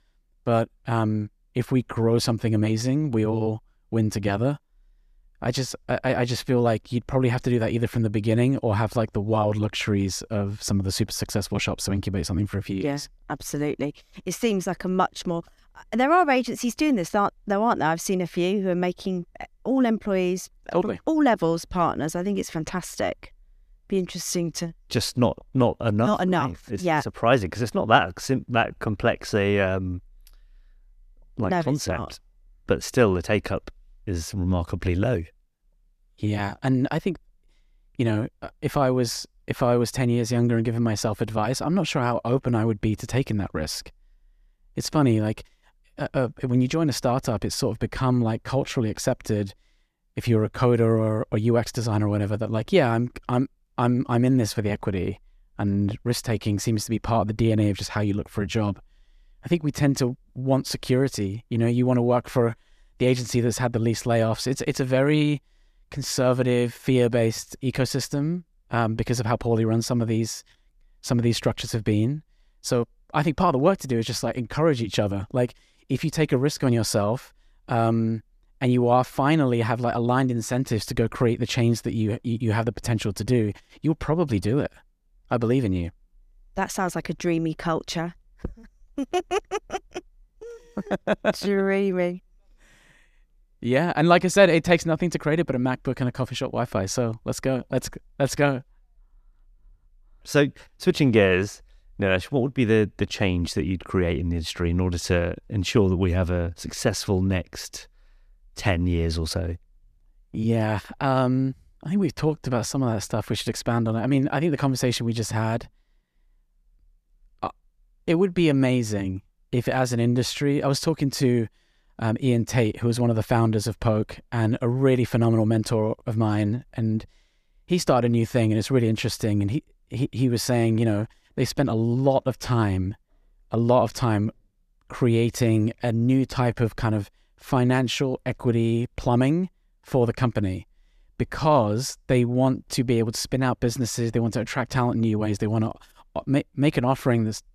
but um, if we grow something amazing, we all win together. I just, I, I just feel like you'd probably have to do that either from the beginning or have like the wild luxuries of some of the super successful shops to incubate something for a few yeah, years. Absolutely, it seems like a much more there are agencies doing this, are there? Aren't there? I've seen a few who are making all employees, Only. all levels, partners. I think it's fantastic. Be interesting to just not, not enough, not enough. it's yeah. surprising because it's not that that complex a um like no, concept, but still the take up is remarkably low. Yeah, and I think you know if I was if I was ten years younger and giving myself advice, I'm not sure how open I would be to taking that risk. It's funny, like. Uh, when you join a startup it's sort of become like culturally accepted if you're a coder or, or ux designer or whatever that like yeah i'm i'm i'm i'm in this for the equity and risk taking seems to be part of the dna of just how you look for a job i think we tend to want security you know you want to work for the agency that's had the least layoffs it's it's a very conservative fear-based ecosystem um because of how poorly run some of these some of these structures have been so i think part of the work to do is just like encourage each other like if you take a risk on yourself, um, and you are finally have like aligned incentives to go create the change that you you have the potential to do, you'll probably do it. I believe in you. That sounds like a dreamy culture. dreamy. Yeah, and like I said, it takes nothing to create it but a MacBook and a coffee shop Wi-Fi. So let's go. Let's let's go. So switching gears. What would be the the change that you'd create in the industry in order to ensure that we have a successful next 10 years or so? Yeah, um, I think we've talked about some of that stuff. We should expand on it. I mean, I think the conversation we just had, uh, it would be amazing if as an industry, I was talking to um, Ian Tate, who is one of the founders of Poke and a really phenomenal mentor of mine. And he started a new thing and it's really interesting. And he he, he was saying, you know, they spent a lot of time, a lot of time creating a new type of kind of financial equity plumbing for the company because they want to be able to spin out businesses. They want to attract talent in new ways. They want to make an offering that's,